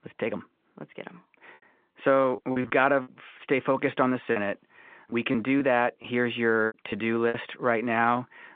Let's take them. Let's get them. So we've got to stay focused on the Senate. We can do that. Here's your to-do list right now.